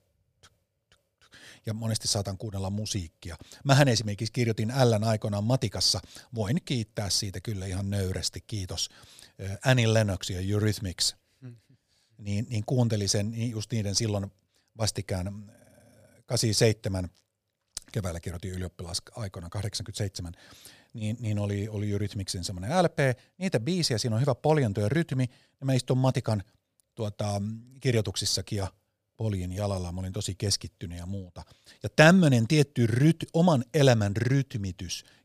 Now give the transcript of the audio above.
ja monesti saatan kuunnella musiikkia. Mähän esimerkiksi kirjoitin Ln aikoinaan Matikassa, voin kiittää siitä kyllä ihan nöyrästi, kiitos. Annie Lennox ja Eurythmics, niin, niin kuuntelin sen just niiden silloin vastikään 87, keväällä kirjoitin ylioppilas aikana 87, niin, niin, oli, oli Eurythmicsin semmoinen LP, niitä biisiä, siinä on hyvä poljentoja rytmi, ja mä istun Matikan tuota, kirjoituksissakin ja poljin jalalla, mä olin tosi keskittynyt ja muuta. Ja tämmöinen tietty ryt, oman elämän rytmitys